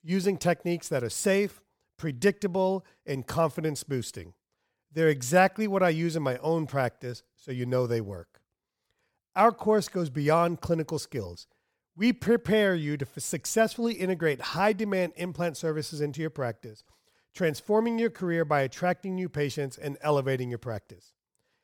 using techniques that are safe, predictable, and confidence boosting. They're exactly what I use in my own practice, so you know they work. Our course goes beyond clinical skills. We prepare you to successfully integrate high demand implant services into your practice, transforming your career by attracting new patients and elevating your practice.